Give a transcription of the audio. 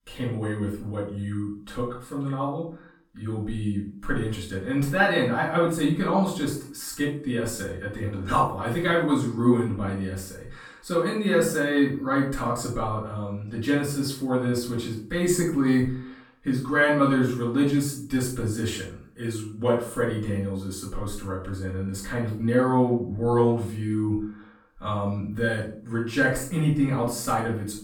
came away with what you took from the novel You'll be pretty interested, and to that end, I, I would say you could almost just skip the essay at the end of the novel. I think I was ruined by the essay. So in the essay, Wright talks about um, the genesis for this, which is basically his grandmother's religious disposition is what Freddie Daniels is supposed to represent, and this kind of narrow worldview um, that rejects anything outside of its